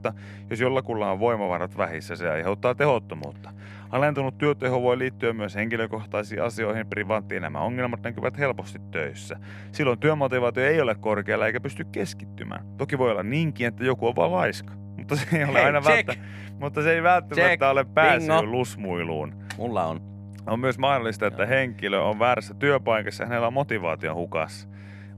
Jos jollakulla on voimavarat vähissä, se aiheuttaa tehottomuutta. Alentunut työteho voi liittyä myös henkilökohtaisiin asioihin. Privaattiin nämä ongelmat näkyvät helposti töissä. Silloin työmotivaatio ei ole korkealla eikä pysty keskittymään. Toki voi olla niinkin, että joku on vain laiska. Mutta se ei välttämättä ole, hey, välttä, välttä välttä ole pääsyyn lusmuiluun. Mulla on. on. myös mahdollista, että Joo. henkilö on väärässä työpaikassa ja hänellä on motivaation